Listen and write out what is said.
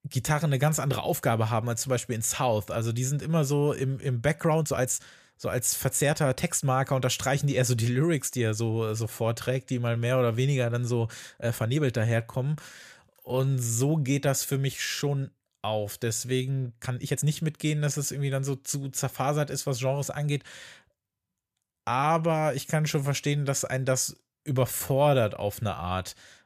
Gitarren eine ganz andere Aufgabe haben als zum Beispiel in South, also die sind immer so im, im Background so als... So als verzerrter Textmarker unterstreichen die eher so die Lyrics, die er so, so vorträgt, die mal mehr oder weniger dann so äh, vernebelt daherkommen. Und so geht das für mich schon auf. Deswegen kann ich jetzt nicht mitgehen, dass es das irgendwie dann so zu zerfasert ist, was Genres angeht. Aber ich kann schon verstehen, dass ein das überfordert auf eine Art.